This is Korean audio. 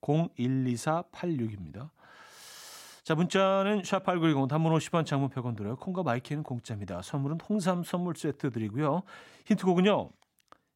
012486입니다. 자, 문자는 샤팔920, 담문호 1 0원 장문 폐건도려요 콩과 마이키는 공짜입니다. 선물은 홍삼 선물 세트 드리고요. 힌트곡은요,